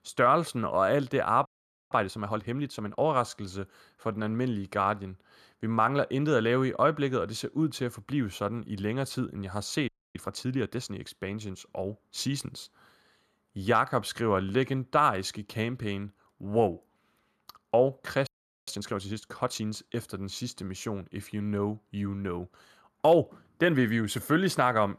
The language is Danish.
størrelsen og alt det arbejde, som er holdt hemmeligt som en overraskelse for den almindelige Guardian. Vi mangler intet at lave i øjeblikket, og det ser ud til at forblive sådan i længere tid, end jeg har set fra tidligere Destiny expansions og seasons. Jakob skriver legendariske campaign, wow. Og Christian skriver til sidst cutscenes efter den sidste mission, if you know, you know. Og den vil vi jo selvfølgelig snakke om